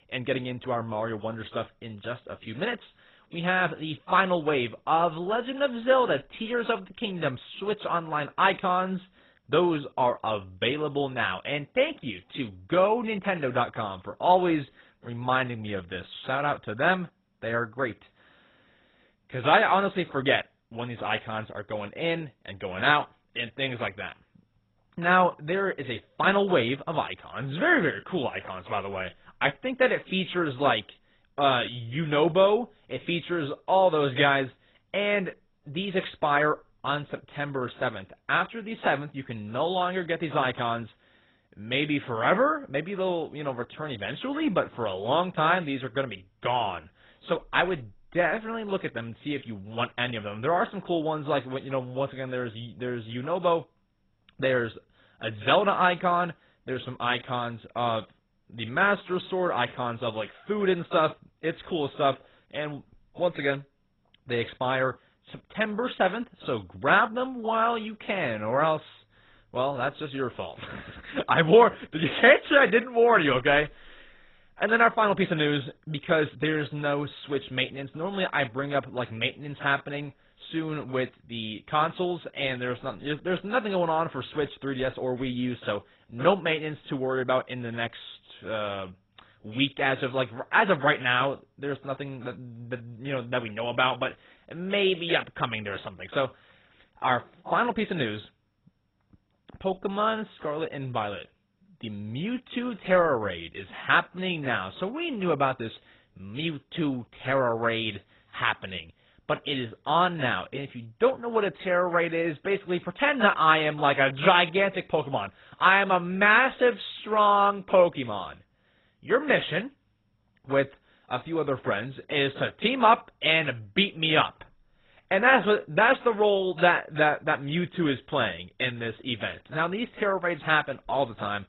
and getting into our Mario Wonder stuff in just a few minutes. We have the final wave of Legend of Zelda Tears of the Kingdom Switch Online icons. Those are available now. And thank you to GONINTENDO.COM for always reminding me of this. Shout out to them, they are great. Because I honestly forget when these icons are going in and going out and things like that. Now there is a final wave of icons, very very cool icons by the way. I think that it features like uh, Unobo. it features all those guys and these expire on September 7th. after the seventh you can no longer get these icons maybe forever. maybe they'll you know return eventually, but for a long time these are gonna be gone. So I would definitely look at them and see if you want any of them. There are some cool ones like you know once again there's there's Unobo there's a zelda icon there's some icons of the master sword icons of like food and stuff it's cool stuff and once again they expire september 7th so grab them while you can or else well that's just your fault i wore you can't say i didn't warn you okay and then our final piece of news, because there's no Switch maintenance. Normally, I bring up like maintenance happening soon with the consoles, and there's not, there's nothing going on for Switch, 3DS, or Wii U. So no maintenance to worry about in the next uh, week. As of like, as of right now, there's nothing that, that you know that we know about, but maybe upcoming there's something. So our final piece of news: Pokemon Scarlet and Violet the Mewtwo terror raid is happening now. So we knew about this Mewtwo terror raid happening, but it is on now. And if you don't know what a terror raid is, basically pretend that I am like a gigantic pokemon. I am a massive strong pokemon. Your mission with a few other friends is to team up and beat me up. And that's what that's the role that that that Mewtwo is playing in this event. Now these terror raids happen all the time